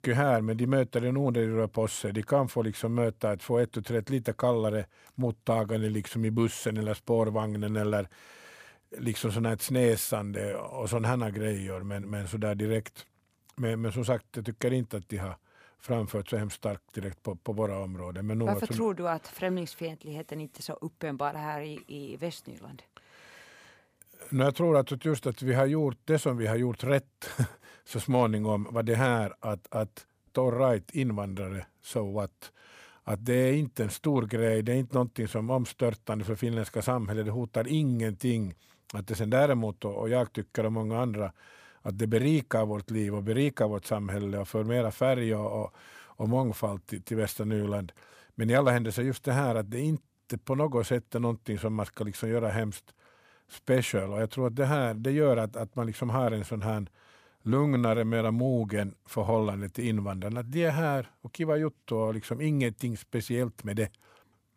här, men de möter det nog där de rör på sig. De kan få liksom möta ett, få ett, och tre, ett lite kallare mottagande liksom i bussen eller spårvagnen eller liksom sånt här snäsande och såna här grejer. Men, men så där direkt. Men, men som sagt, jag tycker inte att de har framfört så hemskt starkt direkt på, på våra områden. Men Varför var så... tror du att främlingsfientligheten är inte är så uppenbar här i, i Västnyland? Men jag tror att, just att vi har gjort det som vi har gjort rätt så småningom. Var det här att ta rätt right, invandrare, so what. Att det är inte en stor grej. Det är inte något som omstörtande för finländska samhället. Det hotar ingenting. Att det sen däremot, och jag tycker och många andra, att det berikar vårt liv och berikar vårt samhälle och för mera färg och, och, och mångfald till, till Västernorrland. Men i alla händelser just det här att det inte på något sätt är någonting som man ska liksom göra hemskt special. Och jag tror att det här, det gör att, att man liksom har en sån här lugnare, mera mogen förhållande till invandrarna. Det är här och kiva och liksom ingenting speciellt med det.